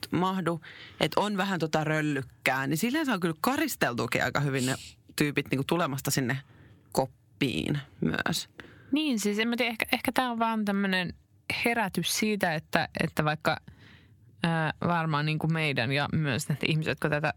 mahdu, että on vähän tota röllykkää. Niin silleen se on kyllä karisteltuakin aika hyvin ne tyypit niin kuin tulemasta sinne myös. Niin, siis en mä tiedä, ehkä, ehkä tämä on vaan tämmöinen herätys siitä, että, että vaikka ää, varmaan niin kuin meidän ja myös ihmiset, jotka tätä